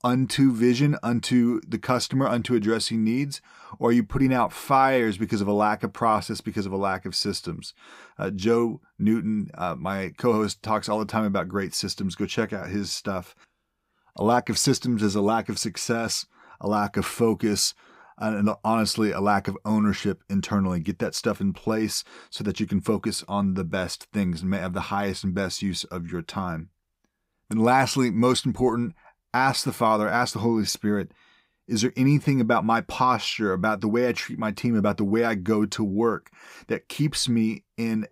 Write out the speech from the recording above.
unto vision, unto the customer, unto addressing needs? Or are you putting out fires because of a lack of process, because of a lack of systems? Uh, Joe Newton, uh, my co host, talks all the time about great systems. Go check out his stuff. A lack of systems is a lack of success, a lack of focus. And honestly, a lack of ownership internally. Get that stuff in place so that you can focus on the best things, and may have the highest and best use of your time. And lastly, most important, ask the Father, ask the Holy Spirit Is there anything about my posture, about the way I treat my team, about the way I go to work that keeps me in